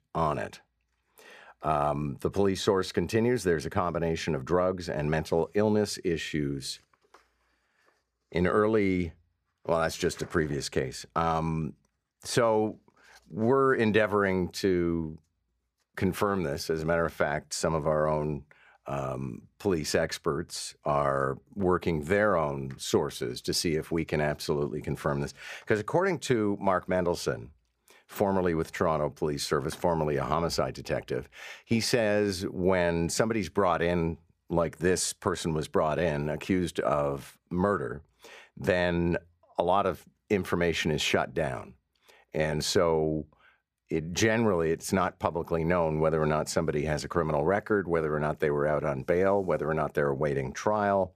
on it. Um, the police source continues there's a combination of drugs and mental illness issues in early. Well, that's just a previous case. Um, so we're endeavoring to confirm this. As a matter of fact, some of our own um, police experts are working their own sources to see if we can absolutely confirm this. Because according to Mark Mendelssohn, formerly with Toronto police service formerly a homicide detective he says when somebody's brought in like this person was brought in accused of murder then a lot of information is shut down and so it generally it's not publicly known whether or not somebody has a criminal record whether or not they were out on bail whether or not they're awaiting trial